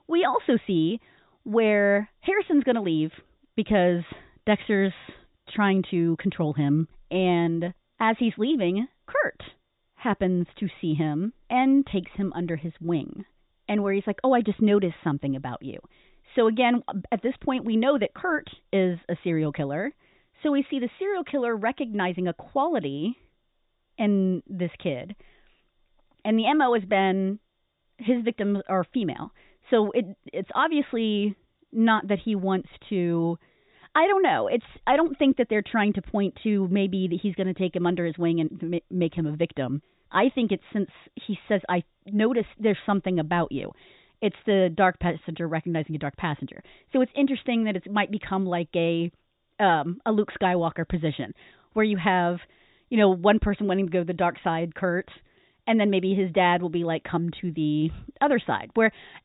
we also see where Harrison's gonna leave because Dexter's trying to control him. And as he's leaving, Kurt happens to see him and takes him under his wing, and where he's like, Oh, I just noticed something about you. So, again, at this point, we know that Kurt is a serial killer. So, we see the serial killer recognizing a quality. And this kid, and the mo has been his victims are female, so it it's obviously not that he wants to. I don't know. It's I don't think that they're trying to point to maybe that he's going to take him under his wing and make him a victim. I think it's since he says I noticed there's something about you. It's the dark passenger recognizing a dark passenger. So it's interesting that it might become like a um, a Luke Skywalker position where you have. You know, one person wanting to go to the dark side, Kurt, and then maybe his dad will be like come to the other side where